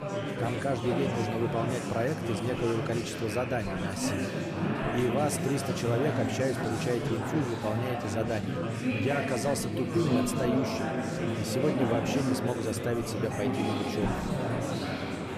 Там каждый день нужно выполнять проект из некоего количества заданий на оси. И вас, 300 человек, общаясь, получаете инфу и выполняете задания. Я оказался тупым и отстающим. И сегодня вообще не смог заставить себя пойти на учебу.